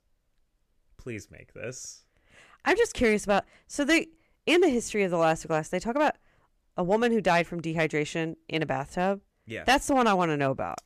please make this i'm just curious about so they in the history of the lasser glass they talk about a woman who died from dehydration in a bathtub yeah that's the one i want to know about